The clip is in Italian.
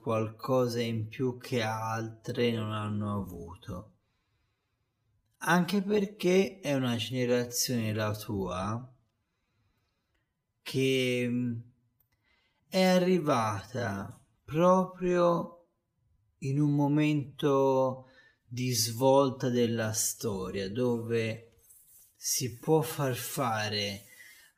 qualcosa in più che altre non hanno avuto anche perché è una generazione la tua che è arrivata proprio in un momento di svolta della storia dove si può far fare